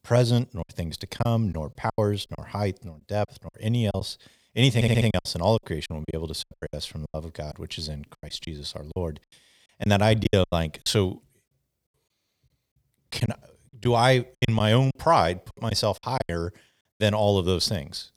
present nor things to come nor powers nor height nor depth nor any else anything else in all of creation will be able to separate us from the love of god which is in christ jesus our lord and that idea of like so can do i in my own pride put myself higher then all of those things.